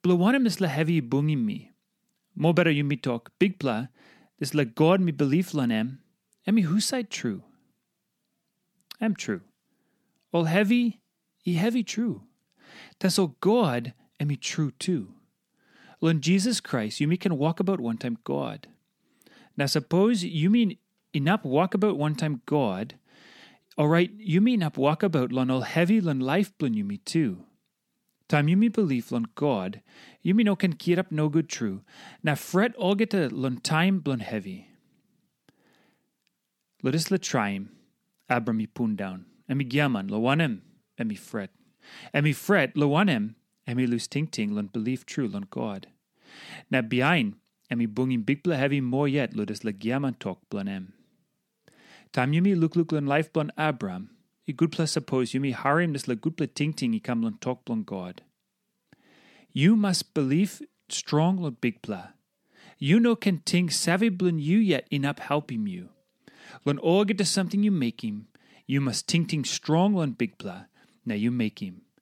blow wanem is la heavy bung him me. More better, you me talk, big pla, this la god me belief lun I mean, who said true? I'm true. All heavy, ye heavy true. That's all God, I mean, true too. Lon Jesus Christ, you can walk about one time God. Now suppose you mean enough walk about one time God, all right, you mean up walk about, lon all heavy, lon life blun you me too. Time you me believe lon God, you me no can keep up no good true. Now fret all get a lon time blun heavy. Let le try him. Abraham down. Amy Giaman, low fret. emi fret, loanem. one him. Amy ting ting, true, on God. Now emi Amy bungin big pla heavy more yet. Ludis us Giaman talk blanem. him. Time me look life blun abram, e good suppose you me hurry him this little good ting ting, he come learn talk blun God. You must believe strong, Lord Big pla. You no can ting savvy blun you yet in up helping you. When all get to something you make him, you must tink ting strong on big blah, now you make him.